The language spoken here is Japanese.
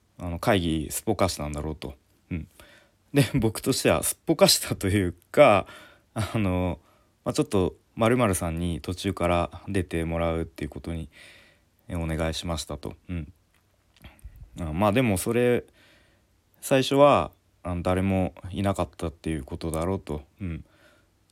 あの会議すっぽかしたんだろうと」と、うん、で僕としてはすっぽかしたというかあの、まあ、ちょっとまるさんに途中から出てもらうっていうことにお願いしましたと。うん、まあでもそれ最初はあ誰もいなかったっていうことだろうと。うん